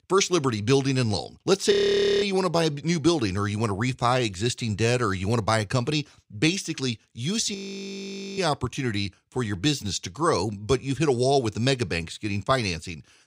First Liberty Building and Loan. Let's say you want to buy a new building or you want to refi existing debt or you want to buy a company. Basically, you see opportunity for your business to grow, but you've hit a wall with the mega banks getting financing.